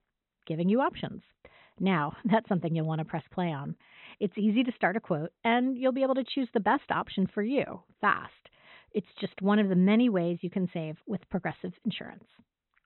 giving you options. Now, that's something you'll want to press play on. It's easy to start a quote, and you'll be able to choose the best option for you fast. It's just one of the many ways you can save with Progressive Insurance.